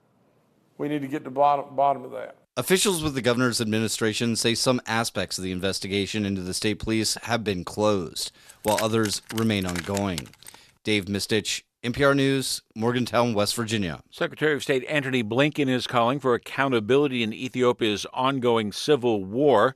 We need to get to the bottom, bottom of that. Officials with the governor's administration say some aspects of the investigation into the state police have been closed, while others remain ongoing. Dave Mistich, NPR News, Morgantown, West Virginia. Secretary of State Anthony Blinken is calling for accountability in Ethiopia's ongoing civil war,